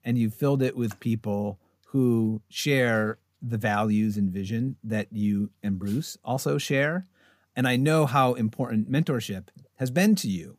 And you've filled it with people who share the values and vision that you and bruce also share and i know how important mentorship has been to you